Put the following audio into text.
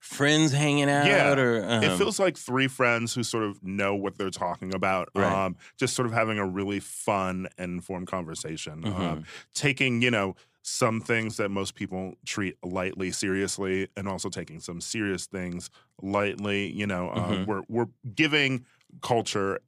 friends hanging out? Yeah, or, uh-huh. it feels like three friends who sort of know what they're talking about, right. um, just sort of having a really fun and informed conversation. Mm-hmm. Uh, taking, you know, some things that most people treat lightly, seriously, and also taking some serious things lightly. You know, uh, mm-hmm. we're we're giving. Culture,